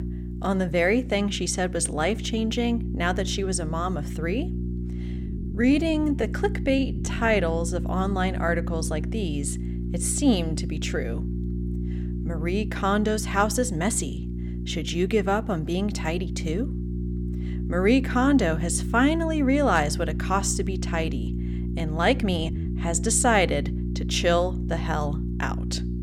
on the very thing she said was life changing now that she was a mom of three? Reading the clickbait titles of online articles like these, it seemed to be true. Marie Kondo's house is messy. Should you give up on being tidy too? Marie Kondo has finally realized what it costs to be tidy and, like me, has decided to chill the hell out.